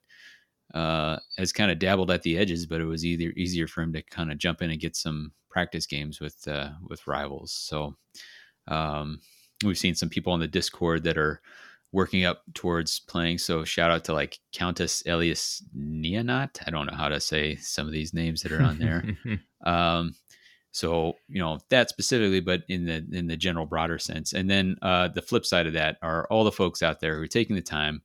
uh has kind of dabbled at the edges, but it was either easier for him to kind of jump in and get some practice games with uh with rivals. So um we've seen some people on the Discord that are working up towards playing. So shout out to like Countess Elias Neonat. I don't know how to say some of these names that are on there. um so you know that specifically but in the in the general broader sense. And then uh the flip side of that are all the folks out there who are taking the time